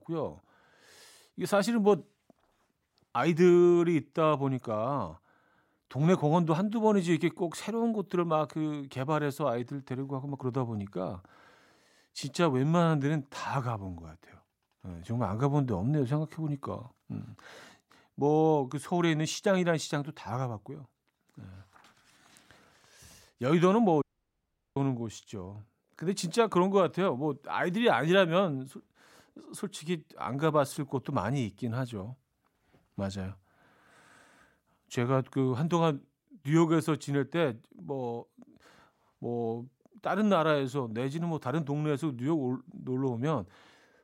이게 사실은 뭐 아이들이 있다 보니까 동네 공원도 한두 번이지 이렇게 꼭 새로운 곳들을 막그 개발해서 아이들 데리고 가고막 그러다 보니까 진짜 웬만한데는 다 가본 거 같아요. 정말 안 가본데 없네요 생각해 보니까. 뭐그 서울에 있는 시장이란 시장도 다 가봤고요. 예. 여의도는 뭐 오는 곳이죠. 근데 진짜 그런 것 같아요. 뭐 아이들이 아니라면 소, 솔직히 안 가봤을 곳도 많이 있긴 하죠. 맞아요. 제가 그 한동안 뉴욕에서 지낼 때뭐뭐 뭐 다른 나라에서 내지는 뭐 다른 동네에서 뉴욕 놀러 오면